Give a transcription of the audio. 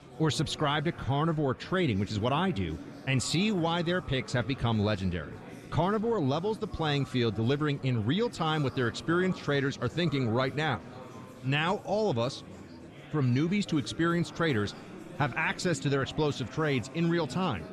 or subscribe to Carnivore Trading, which is what I do, and see why their picks have become legendary. Carnivore levels the playing field, delivering in real time what their experienced traders are thinking right now. Now, all of us. From newbies to experienced traders, have access to their explosive trades in real time.